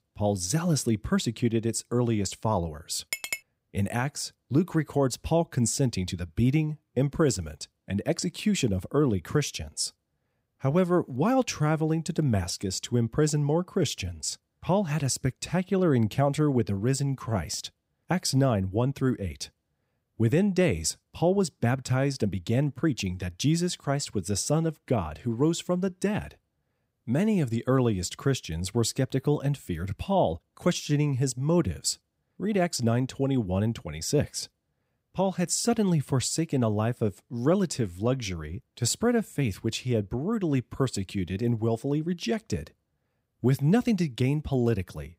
Paul zealously persecuted its earliest followers. In Acts, Luke records Paul consenting to the beating, imprisonment, and execution of early Christians. However, while traveling to Damascus to imprison more Christians, Paul had a spectacular encounter with the risen Christ. Acts nine 1 through eight. Within days, Paul was baptized and began preaching that Jesus Christ was the Son of God who rose from the dead. Many of the earliest Christians were skeptical and feared Paul, questioning his motives. Read Acts nine twenty one and twenty six. Paul had suddenly forsaken a life of relative luxury to spread a faith which he had brutally persecuted and willfully rejected. With nothing to gain politically,